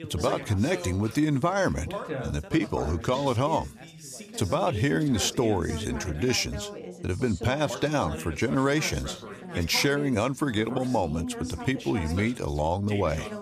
It's about connecting with the environment and the people who call it home. It's about hearing the stories and traditions that have been passed down for generations and sharing unforgettable moments with the people you meet along the way.